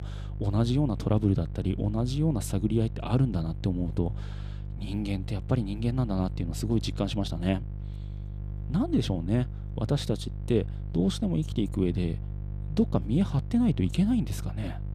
同じようなトラブルだったり同じような探り合いってあるんだなって思うと人間ってやっぱり人間なんだなっていうのをすごい実感しましたねなんでしょうね私たちってどうしても生きていく上でどっか見え張ってないといけないんですかね